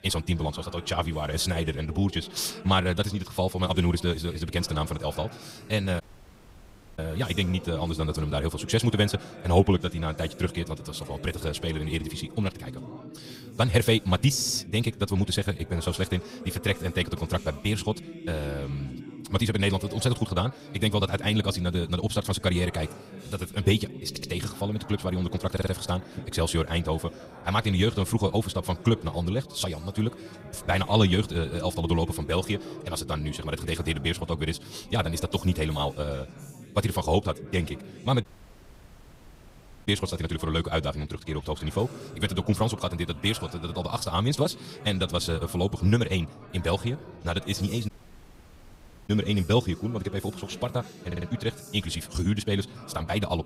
in zo'n team beland, zoals dat ooit Chavi waren en Snyder en de Boertjes. Maar uh, dat is niet het geval voor Abden Noer is de bekendste naam van het elftal. En uh, ja, ik denk niet uh, anders dan dat we hem daar heel veel succes moeten wensen. En hopelijk dat hij na een tijdje terugkeert, want het was toch wel een prettige speler in de Eredivisie om naar te kijken. Dan Hervé Matisse, denk ik dat we moeten zeggen, ik ben er zo slecht in, die vertrekt en tekent een contract bij Beerschot. Uh, Matisse heeft in Nederland het ontzettend goed gedaan. Ik denk wel dat uiteindelijk, als hij naar de, naar de opstart van zijn carrière kijkt. Dat het een beetje is tegengevallen met de clubs waar hij onder contract heeft gestaan: Excelsior, Eindhoven. Hij maakte in de jeugd een vroege overstap van club naar Anderlecht, Sayan natuurlijk. Bijna alle jeugdelftallen doorlopen van België. En als het dan nu zeg maar het gedegradeerde beerschot ook weer is: ja, dan is dat toch niet helemaal uh, wat hij ervan gehoopt had, denk ik. Maar met Beerschot staat hij natuurlijk voor een leuke uitdaging om terug te keren op het hoogste niveau. Ik werd er door Koen Frans op dit dat Beerschot dat het al de achtste aanwinst was. En dat was uh, voorlopig nummer één in België. Nou, dat is niet eens nummer één in België, Koen. Want ik heb even opgezocht: Sparta en Utrecht, inclusief gehuurde spelers, staan beide al